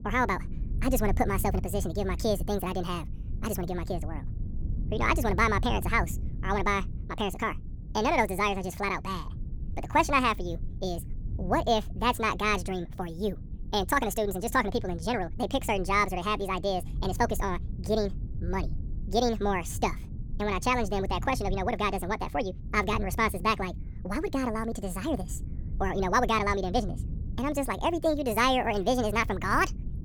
Or how about I just wanna put myself in a position to give my kids the things that I didn't have? I just wanna give my kids the world. Or, you know, I just wanna buy my parents a house, or I wanna buy my parents a car. And none of those desires are just flat out bad. But the question I have for you is, what if that's not God's dream for you? And talking to students and just talking to people in general, they pick certain jobs or they have these ideas and it's focused on getting money, getting more stuff. And when I challenge them with that question of, you know, what if God doesn't want that for you? I've gotten responses back like, why would God allow me to desire this? Or, you know, why would God allow me to envision this? And I'm just like, everything you desire or envision is not from God?